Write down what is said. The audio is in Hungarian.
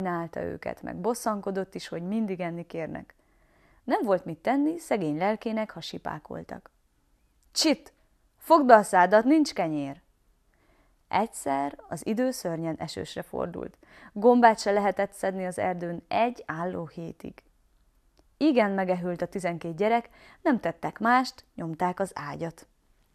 őket, meg bosszankodott is, hogy mindig enni kérnek. Nem volt mit tenni, szegény lelkének, ha sipákoltak. Csit! Fogd be a szádat, nincs kenyér! Egyszer az idő szörnyen esősre fordult. Gombát se lehetett szedni az erdőn egy álló hétig. Igen, megehült a tizenkét gyerek, nem tettek mást, nyomták az ágyat.